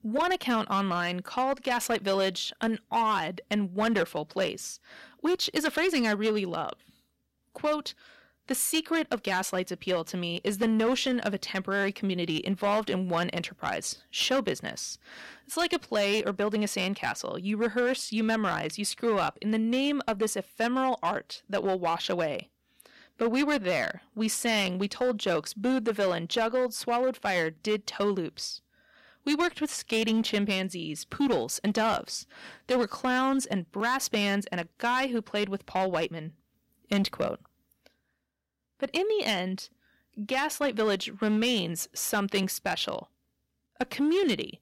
One account online called Gaslight Village an odd and wonderful place, which is a phrasing I really love. Quote, the secret of Gaslight's appeal to me is the notion of a temporary community involved in one enterprise, show business. It's like a play or building a sandcastle. You rehearse, you memorize, you screw up in the name of this ephemeral art that will wash away. But we were there. We sang, we told jokes, booed the villain, juggled, swallowed fire, did toe loops. We worked with skating chimpanzees, poodles, and doves. There were clowns and brass bands and a guy who played with Paul Whiteman. End quote but in the end gaslight village remains something special a community